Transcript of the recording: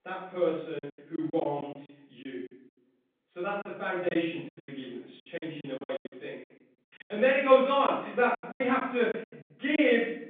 that person who wronged you. So that's the foundation to forgiveness, changing the way you think. And then it goes on that we have to give